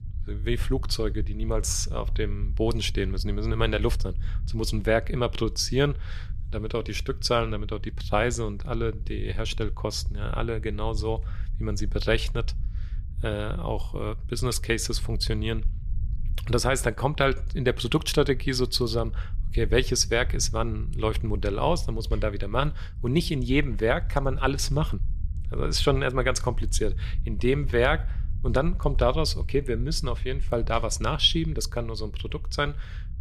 wie Flugzeuge, die niemals auf dem Boden stehen müssen, die müssen immer in der Luft sein. So also muss ein Werk immer produzieren, damit auch die Stückzahlen, damit auch die Preise und alle die Herstellkosten, ja, alle genauso, wie man sie berechnet, äh, auch äh, Business Cases funktionieren. Und das heißt, dann kommt halt in der Produktstrategie so zusammen, okay, welches Werk ist, wann läuft ein Modell aus, dann muss man da wieder machen. Und nicht in jedem Werk kann man alles machen. Also das ist schon erstmal ganz kompliziert. In dem Werk, und dann kommt daraus, okay, wir müssen auf jeden Fall da was nachschieben. Das kann nur so ein Produkt sein.